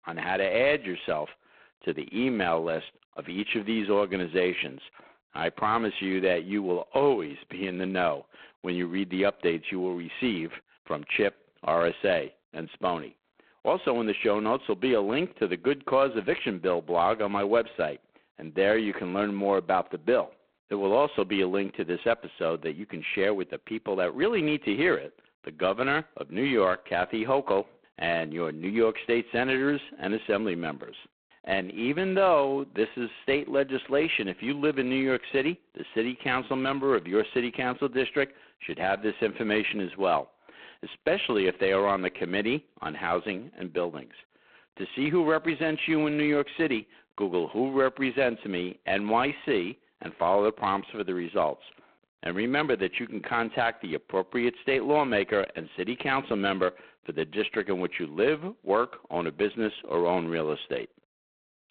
on how to add yourself to the email list of each of these organizations i promise you that you will always be in the know when you read the updates you will receive from chip rsa and spony also in the show notes will be a link to the good cause eviction bill blog on my website and there you can learn more about the bill there will also be a link to this episode that you can share with the people that really need to hear it. The governor of New York, Kathy Hochul, and your New York state senators and assembly members. And even though this is state legislation, if you live in New York City, the city council member of your city council district should have this information as well, especially if they are on the committee on housing and buildings. To see who represents you in New York City, Google who represents me, NYC, and follow the prompts for the results. And remember that you can contact the appropriate state lawmaker and city council member for the district in which you live, work, own a business, or own real estate.